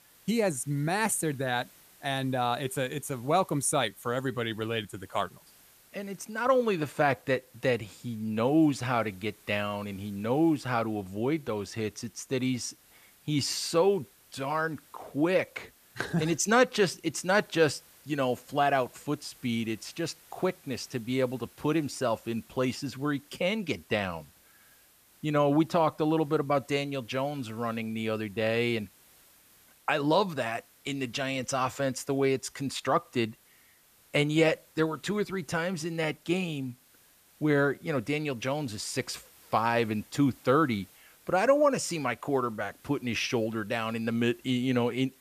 he has mastered that and uh, it's a it's a welcome sight for everybody related to the cardinals. and it's not only the fact that that he knows how to get down and he knows how to avoid those hits it's that he's he's so darn quick and it's not just it's not just you know flat out foot speed it's just quickness to be able to put himself in places where he can get down you know we talked a little bit about daniel jones running the other day and i love that in the giants offense the way it's constructed and yet there were two or three times in that game where you know daniel jones is 6 5 and 230 but I don't want to see my quarterback putting his shoulder down in the mid, you know, in,